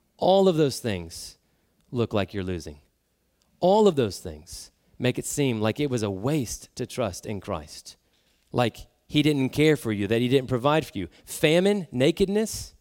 All of those things look like you're losing. All of those things make it seem like it was a waste to trust in Christ, like he didn't care for you, that he didn't provide for you. Famine, nakedness,